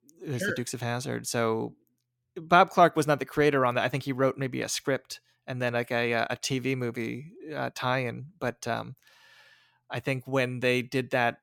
sure. the Dukes of Hazard. So Bob Clark was not the creator on that. I think he wrote maybe a script and then like a a TV movie uh, tie-in. But um, I think when they did that